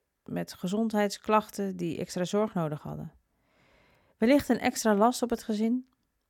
met gezondheidsklachten die extra zorg nodig hadden. Wellicht een extra last op het gezin?